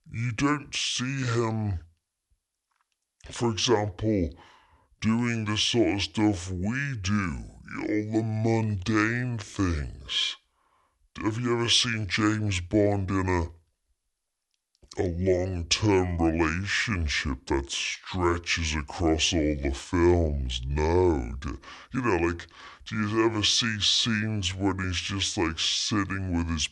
You don't see him, for example, doing the sort of stuff we do, all the mundane things. Have you ever seen James Bond in a, a long term relationship that stretches across all the films? No. You know, like, do you ever see scenes when he's just like sitting with his